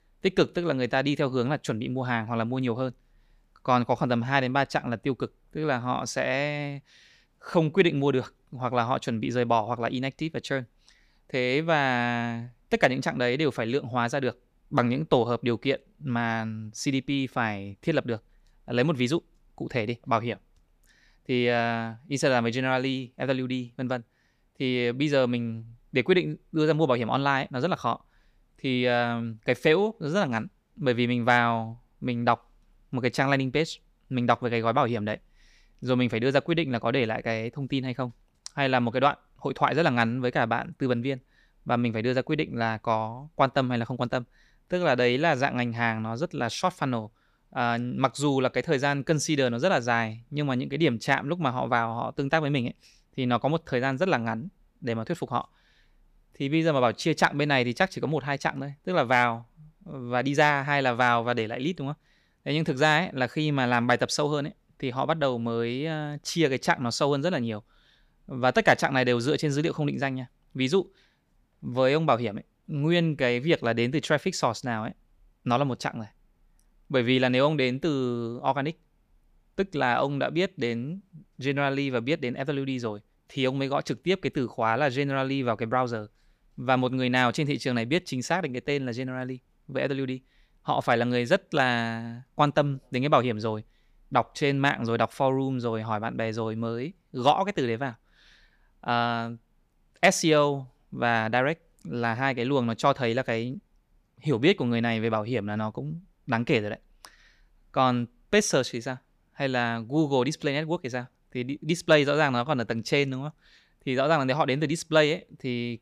tích cực tức là người ta đi theo hướng là chuẩn bị mua hàng hoặc là mua nhiều hơn còn có khoảng tầm 2 đến 3 chặng là tiêu cực tức là họ sẽ không quyết định mua được hoặc là họ chuẩn bị rời bỏ hoặc là inactive và churn thế và tất cả những trạng đấy đều phải lượng hóa ra được bằng những tổ hợp điều kiện mà CDP phải thiết lập được lấy một ví dụ cụ thể đi bảo hiểm thì là về Generali, FWD, vân vân thì bây giờ mình để quyết định đưa ra mua bảo hiểm online ấy, nó rất là khó thì uh, cái phễu rất là ngắn bởi vì mình vào mình đọc một cái trang landing page mình đọc về cái gói bảo hiểm đấy rồi mình phải đưa ra quyết định là có để lại cái thông tin hay không hay là một cái đoạn hội thoại rất là ngắn với cả bạn tư vấn viên và mình phải đưa ra quyết định là có quan tâm hay là không quan tâm tức là đấy là dạng ngành hàng nó rất là short funnel à, mặc dù là cái thời gian consider nó rất là dài nhưng mà những cái điểm chạm lúc mà họ vào họ tương tác với mình ấy, thì nó có một thời gian rất là ngắn để mà thuyết phục họ thì bây giờ mà bảo chia chặng bên này thì chắc chỉ có một hai chặng thôi tức là vào và đi ra hay là vào và để lại lead đúng không thế nhưng thực ra ấy, là khi mà làm bài tập sâu hơn ấy, thì họ bắt đầu mới chia cái chặng nó sâu hơn rất là nhiều và tất cả chặng này đều dựa trên dữ liệu không định danh nha ví dụ với ông bảo hiểm ấy, nguyên cái việc là đến từ traffic source nào ấy, nó là một chặng rồi. Bởi vì là nếu ông đến từ organic, tức là ông đã biết đến generally và biết đến FWD rồi thì ông mới gõ trực tiếp cái từ khóa là generally vào cái browser. Và một người nào trên thị trường này biết chính xác được cái tên là generally với FWD, họ phải là người rất là quan tâm đến cái bảo hiểm rồi, đọc trên mạng rồi đọc forum rồi hỏi bạn bè rồi mới gõ cái từ đấy vào. Uh, SEO và Direct là hai cái luồng Nó cho thấy là cái hiểu biết của người này Về bảo hiểm là nó cũng đáng kể rồi đấy Còn page search thì sao Hay là Google Display Network thì sao Thì Display rõ ràng nó còn ở tầng trên đúng không Thì rõ ràng là họ đến từ Display ấy, Thì